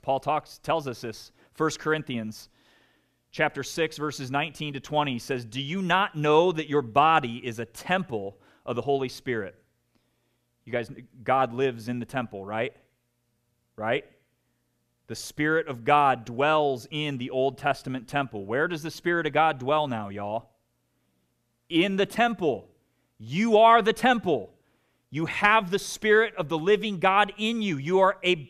paul talks tells us this 1 corinthians chapter 6 verses 19 to 20 says do you not know that your body is a temple of the holy spirit you guys god lives in the temple right right the Spirit of God dwells in the Old Testament temple. Where does the Spirit of God dwell now, y'all? In the temple. You are the temple. You have the Spirit of the living God in you. You are a